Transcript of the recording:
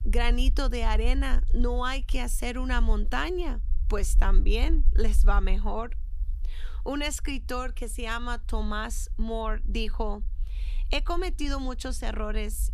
granito de arena no hay que hacer una montaña, pues también les va mejor. Un escritor que se llama Thomas Moore dijo, He cometido muchos errores